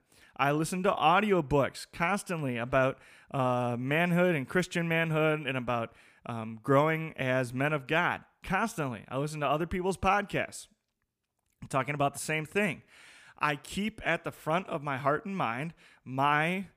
I listen to audiobooks constantly about uh, manhood and Christian manhood and about. Um, growing as men of god constantly i listen to other people's podcasts I'm talking about the same thing i keep at the front of my heart and mind my